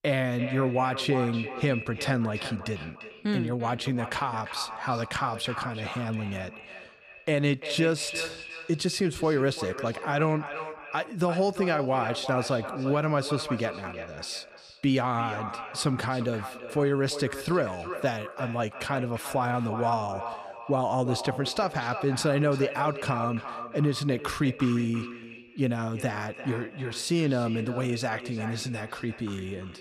and you're watching him pretend like he didn't mm. and you're watching the cops how the cops are kind of handling it and it just it just seems voyeuristic like i don't I, the whole thing I watched, and I was like, "What am I supposed to be getting out of this? Beyond some kind of voyeuristic thrill that I'm like, kind of a fly on the wall, while all this different stuff happens, and I know the outcome. And isn't it creepy? You know that you're you're seeing him and the way he's acting, and isn't that creepy? And